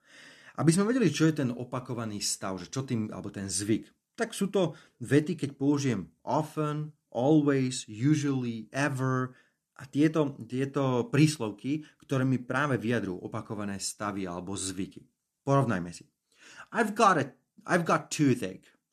Aby sme vedeli, čo je ten opakovaný stav, že čo tým, alebo ten zvyk, tak sú to vety, keď použijem often, always, usually, ever a tieto, tieto príslovky, ktoré mi práve vyjadrujú opakované stavy alebo zvyky. Porovnajme si. I've got, got toothache.